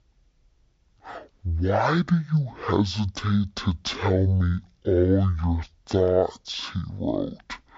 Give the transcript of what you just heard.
Why do you hesitate to tell me all your thoughts? He wrote.